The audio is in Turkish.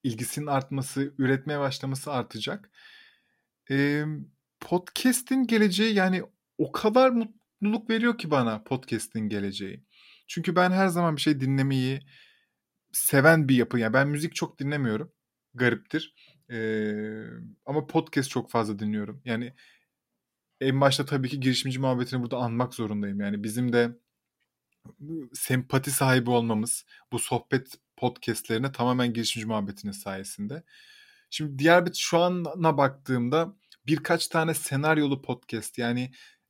ilgisinin artması, üretmeye başlaması artacak. E, podcast'in geleceği yani o kadar mutluluk veriyor ki bana podcast'in geleceği. Çünkü ben her zaman bir şey dinlemeyi seven bir yapı. Yani ben müzik çok dinlemiyorum. Gariptir. E, ama podcast çok fazla dinliyorum. Yani en başta tabii ki girişimci muhabbetini burada anmak zorundayım. Yani bizim de sempati sahibi olmamız bu sohbet podcastlerine tamamen girişimci muhabbetinin sayesinde. Şimdi diğer bir şu ana baktığımda birkaç tane senaryolu podcast yani